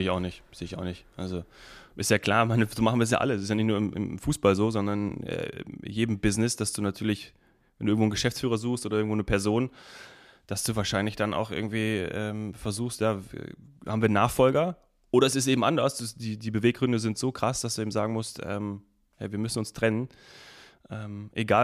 ich auch nicht. Sehe ich auch nicht. Also ist ja klar, so machen wir es ja alle. Das ist ja nicht nur im, im Fußball so, sondern in äh, jedem Business, dass du natürlich, wenn du irgendwo einen Geschäftsführer suchst oder irgendwo eine Person, dass du wahrscheinlich dann auch irgendwie ähm, versuchst, ja, haben wir einen Nachfolger? Oder es ist eben anders. Das, die, die Beweggründe sind so krass, dass du eben sagen musst, ähm, ja, wir müssen uns trennen, ähm,